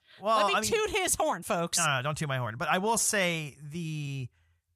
Well, let me I mean, toot his horn, folks. No, no, don't toot my horn. But I will say the